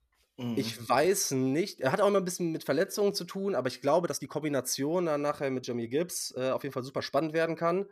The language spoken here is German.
Ich weiß nicht, er hat auch immer ein bisschen mit Verletzungen zu tun, aber ich glaube, dass die Kombination dann nachher mit Jeremy Gibbs äh, auf jeden Fall super spannend werden kann.